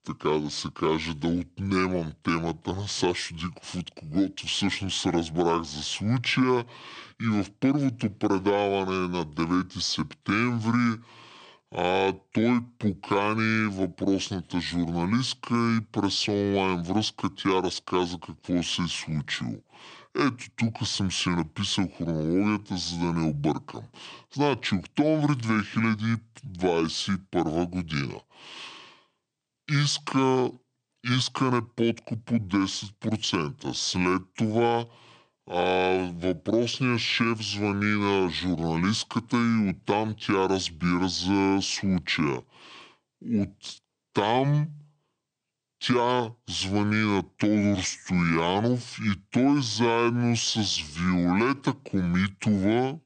така да се каже да отнемам темата на Сашо Диков от когато всъщност разбрах за случая и в първото предаване на 9 септември а, той покани въпросната журналистка и през онлайн връзка тя разказа какво се е случило. Ето тук съм си написал хронологията, за да не объркам. Значи, октомври 2021 година. Иска, искане подкуп от 10%. След това въпросният шеф звъни на журналистката и оттам тя разбира за случая. Оттам тя звъни на Тодор Стоянов и той заедно с Виолета Комитова,